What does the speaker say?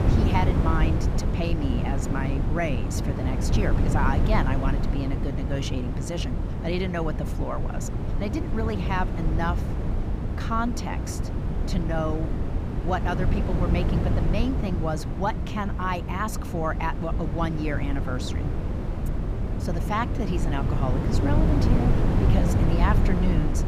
he had in mind to pay me as my raise for the next year because I, again i wanted to be in a good negotiating position but i didn't know what the floor was and i didn't really have enough context to know what other people were making but the main thing was what can i ask for at a one year anniversary so the fact that he's an alcoholic is relevant here because in the afternoons